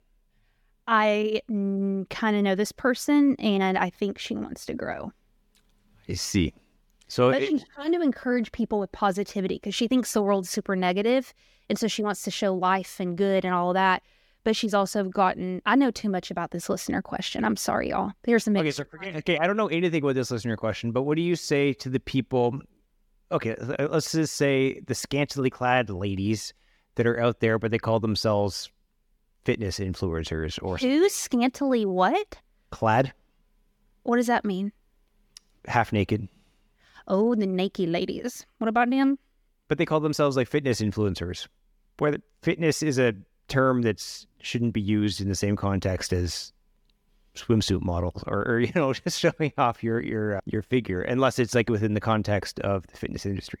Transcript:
i kind of know this person and i think she wants to grow i see so but it, she's trying to encourage people with positivity because she thinks the world's super negative and so she wants to show life and good and all that but she's also gotten i know too much about this listener question i'm sorry y'all there's a minute okay, so okay i don't know anything about this listener question but what do you say to the people okay let's just say the scantily clad ladies that are out there but they call themselves Fitness influencers, or too scantily what clad? What does that mean? Half naked. Oh, the naked ladies. What about them? But they call themselves like fitness influencers, where fitness is a term that shouldn't be used in the same context as swimsuit models, or, or you know, just showing off your your uh, your figure, unless it's like within the context of the fitness